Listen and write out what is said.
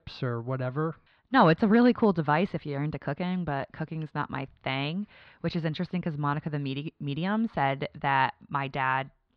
or whatever no it's a really cool device if you're into cooking but cooking is not my thing which is interesting because monica the medium said that my dad